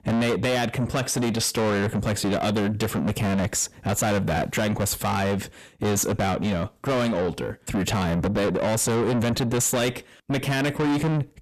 And they they add complexity to story or complexity to other different mechanics outside of that. Dragon Quest V is about you know growing older through time, but they also invented this like. Mechanic where you can